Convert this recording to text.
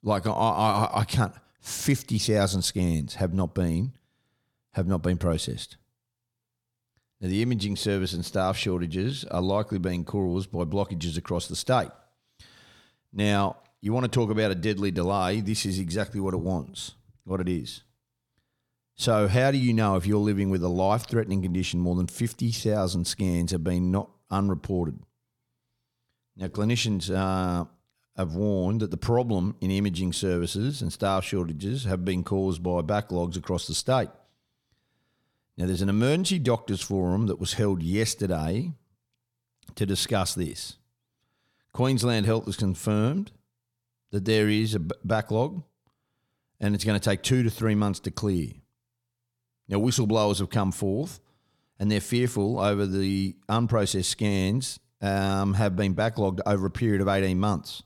like, i, I, I can't, 50,000 scans have not been, have not been processed. now, the imaging service and staff shortages are likely being caused by blockages across the state. now, you want to talk about a deadly delay. this is exactly what it wants. what it is. So, how do you know if you're living with a life threatening condition? More than 50,000 scans have been not unreported. Now, clinicians uh, have warned that the problem in imaging services and staff shortages have been caused by backlogs across the state. Now, there's an emergency doctors' forum that was held yesterday to discuss this. Queensland Health has confirmed that there is a backlog and it's going to take two to three months to clear. Now whistleblowers have come forth, and they're fearful over the unprocessed scans um, have been backlogged over a period of eighteen months.